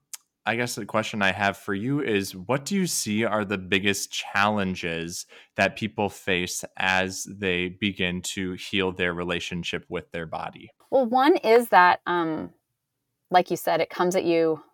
i guess the question i have for you is what do you see are the biggest challenges that people face as they begin to heal their relationship with their body well one is that um like you said it comes at you